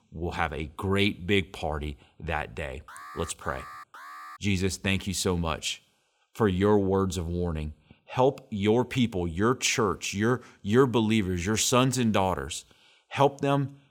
will have a great big party that day. Let's pray. Jesus thank you so much for your words of warning help your people your church your your believers your sons and daughters help them